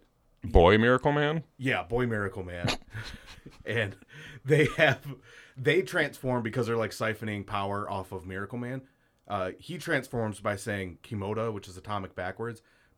Boy you know, Miracle Man, yeah, Boy Miracle Man. And they have, they transform because they're like siphoning power off of Miracle Man. Uh, he transforms by saying Kimoda, which is atomic backwards.